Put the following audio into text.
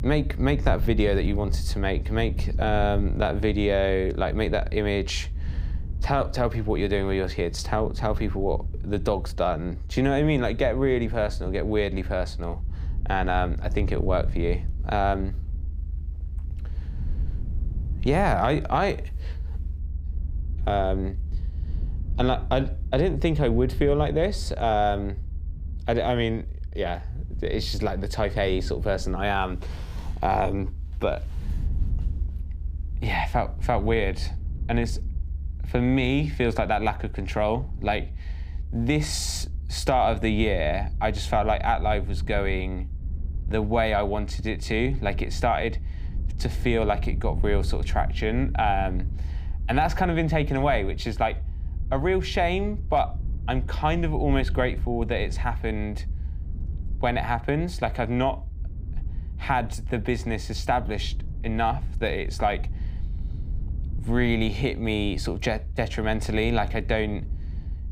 Make make that video that you wanted to make. Make um, that video, like make that image. Tell tell people what you're doing with your kids. Tell tell people what the dog's done. Do you know what I mean? Like get really personal, get weirdly personal, and um, I think it'll work for you. Um, yeah, I I and um, like, I I didn't think I would feel like this. Um, I, I mean, yeah, it's just like the type A sort of person I am um but yeah it felt, felt weird and it's for me feels like that lack of control like this start of the year I just felt like at Live was going the way I wanted it to like it started to feel like it got real sort of traction um and that's kind of been taken away which is like a real shame but I'm kind of almost grateful that it's happened when it happens like I've not had the business established enough that it's like really hit me sort of je- detrimentally. Like I don't